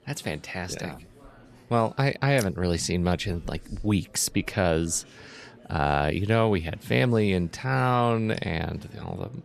that's fantastic yeah. well i i haven't really seen much in like weeks because uh you know we had family in town and all the